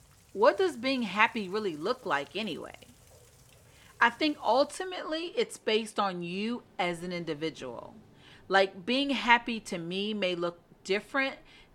what does being happy really look like anyway? I think ultimately it's based on you as an individual. Like being happy to me may look different